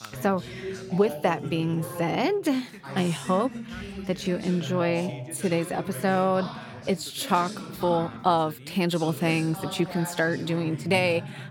So, with that being said, I hope that you enjoy today's episode. It's chock full of tangible things that you can start doing today.